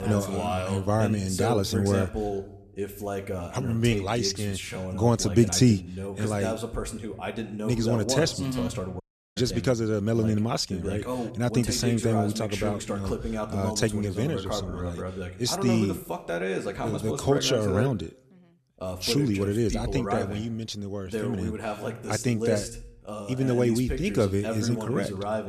you know uh, environment in Dallas, and where I remember being light skinned, going to Big T, and like niggas want to test me, mm-hmm. you know just because of the melanin in my skin, right? And I think the same thing when we talk about you know uh, taking advantage of someone, like it's the the the culture around it, mm-hmm. truly what it is. I think that when you mention the word feminine, I think that even the way we think of it is incorrect.